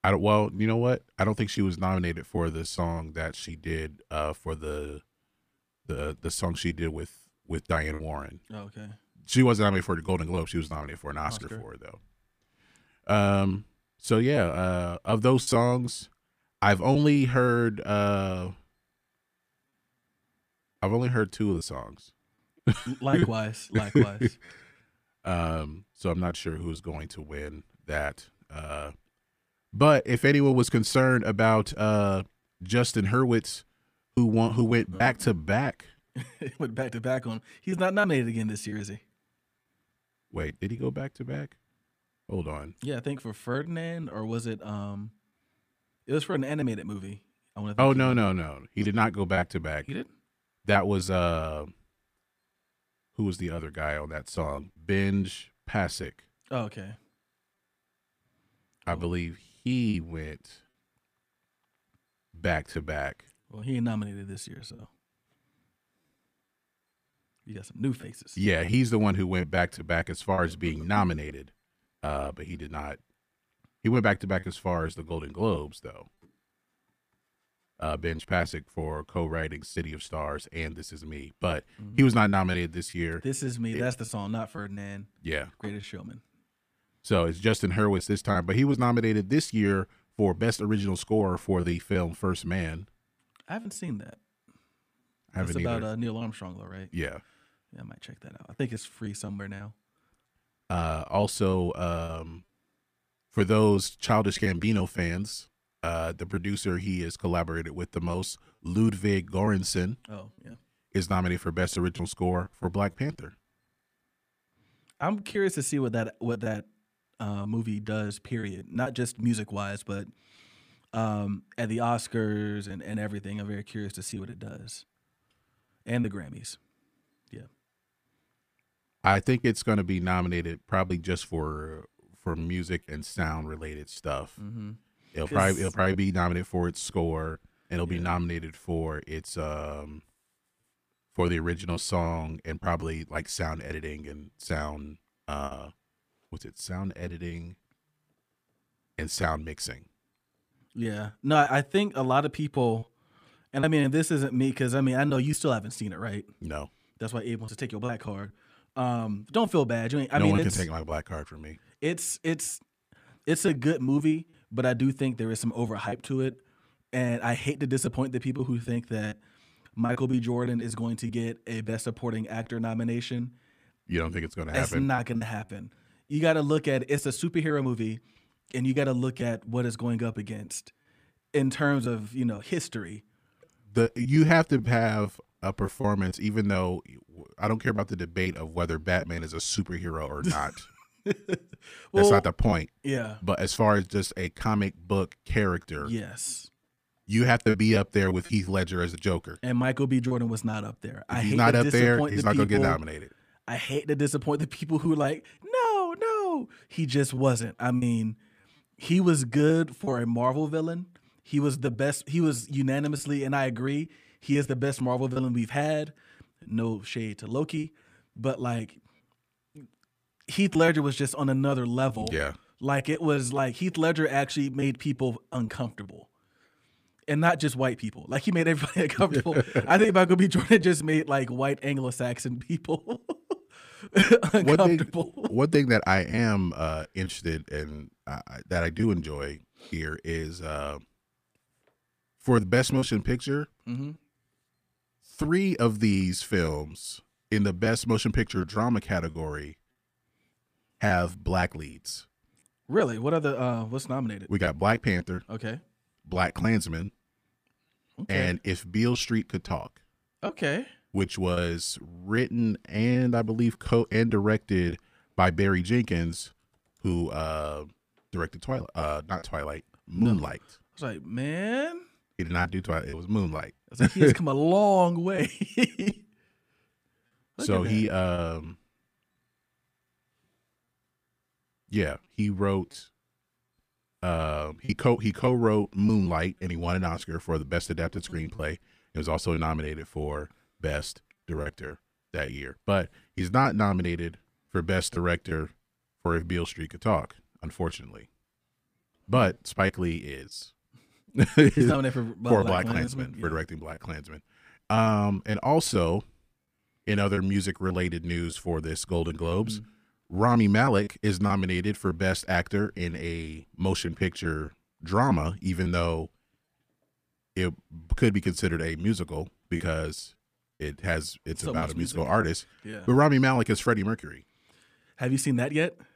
I well, you know what? I don't think she was nominated for the song that she did uh, for the the the song she did with with Diane Warren. Oh, okay, she wasn't nominated for the Golden Globe. She was nominated for an Oscar, Oscar. for it, though. Um, so yeah, uh, of those songs, I've only heard uh, I've only heard two of the songs. Likewise, likewise. Um, so I'm not sure who's going to win that. Uh, but if anyone was concerned about uh, Justin Hurwitz, who won- who went back to back. went back to back on He's not nominated again this year, is he? Wait, did he go back to back? Hold on. Yeah, I think for Ferdinand, or was it? Um, it was for an animated movie. I want to oh, no, it. no, no. He did not go back to back. He did? That was. Uh, who was the other guy on that song? Binge Pasek. Oh, okay. I oh. believe he. He went back to back. Well, he ain't nominated this year, so you got some new faces. Yeah, he's the one who went back to back as far yeah, as being okay. nominated. Uh, but he did not he went back to back as far as the Golden Globes, though. Uh Bench Pasic for co writing City of Stars and This Is Me. But mm-hmm. he was not nominated this year. This is me. It, that's the song, not Ferdinand. Yeah. Greatest showman. So it's Justin Hurwitz this time, but he was nominated this year for best original score for the film First Man. I haven't seen that. I haven't it's either. about uh, Neil Armstrong, though, right? Yeah, yeah, I might check that out. I think it's free somewhere now. Uh, also, um, for those Childish Gambino fans, uh, the producer he has collaborated with the most, Ludwig Goransson, oh yeah, is nominated for best original score for Black Panther. I'm curious to see what that what that uh, movie does period. Not just music wise, but um, at the Oscars and and everything. I'm very curious to see what it does, and the Grammys. Yeah, I think it's going to be nominated probably just for for music and sound related stuff. Mm-hmm. It'll probably it'll probably be nominated for its score, and it'll yeah. be nominated for its um for the original song, and probably like sound editing and sound uh. It's sound editing and sound mixing. Yeah, no, I think a lot of people, and I mean, this isn't me because I mean, I know you still haven't seen it, right? No, that's why Abe wants to take your black card. Um, don't feel bad. You mean, I no mean, no one can take my black card for me. It's it's it's a good movie, but I do think there is some overhype to it, and I hate to disappoint the people who think that Michael B. Jordan is going to get a Best Supporting Actor nomination. You don't think it's going to happen? it's Not going to happen. You got to look at it's a superhero movie, and you got to look at what it's going up against in terms of you know history. The you have to have a performance, even though I don't care about the debate of whether Batman is a superhero or not. well, That's not the point. Yeah. But as far as just a comic book character, yes, you have to be up there with Heath Ledger as the Joker, and Michael B. Jordan was not up there. If I he's hate not to up there. He's the not gonna people, get nominated. I hate to disappoint the people who like. No, he just wasn't. I mean, he was good for a Marvel villain. He was the best. He was unanimously, and I agree, he is the best Marvel villain we've had. No shade to Loki. But like Heath Ledger was just on another level. Yeah. Like it was like Heath Ledger actually made people uncomfortable. And not just white people. Like he made everybody uncomfortable. I think Michael B. to just made like white Anglo-Saxon people. one, thing, one thing that i am uh interested in uh, that i do enjoy here is uh for the best motion picture mm-hmm. three of these films in the best motion picture drama category have black leads really what are the uh what's nominated we got black panther okay black klansman okay. and if beale street could talk okay which was written and I believe co and directed by Barry Jenkins, who uh, directed Twilight uh, not Twilight, Moonlight. No. I was like, man. He did not do Twilight, it was Moonlight. I was like, he's come a long way. Look so at that. he um, Yeah, he wrote uh, he co he co wrote Moonlight and he won an Oscar for the best adapted screenplay. It was also nominated for Best director that year, but he's not nominated for best director for If Beale Street Could Talk, unfortunately. But Spike Lee is he's nominated for, for Black, Black Klansman, Klansman. Yeah. for directing Black Klansmen. Um, and also in other music related news for this Golden Globes, mm-hmm. Rami Malik is nominated for best actor in a motion picture drama, even though it could be considered a musical because. It has, it's so about a musical music. artist, yeah. but Rami Malik is Freddie Mercury. Have you seen that yet?